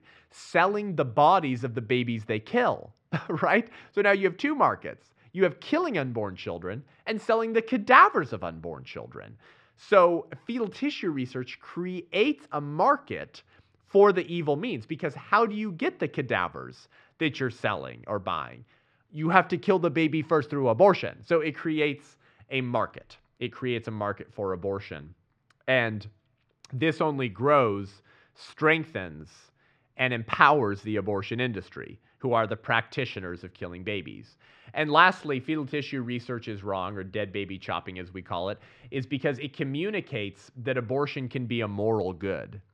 selling the bodies of the babies they kill, right? So now you have two markets. You have killing unborn children and selling the cadavers of unborn children. So fetal tissue research creates a market for the evil means because how do you get the cadavers that you're selling or buying? You have to kill the baby first through abortion. So it creates a market. It creates a market for abortion. And this only grows, strengthens, and empowers the abortion industry, who are the practitioners of killing babies. And lastly, fetal tissue research is wrong, or dead baby chopping, as we call it, is because it communicates that abortion can be a moral good.